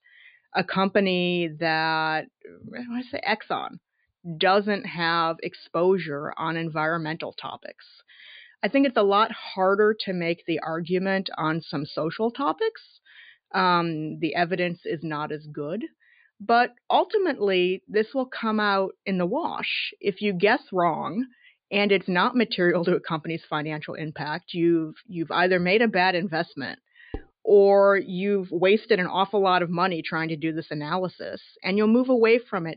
a company that I say Exxon doesn't have exposure on environmental topics. I think it's a lot harder to make the argument on some social topics um the evidence is not as good but ultimately this will come out in the wash if you guess wrong and it's not material to a company's financial impact you've you've either made a bad investment or you've wasted an awful lot of money trying to do this analysis and you'll move away from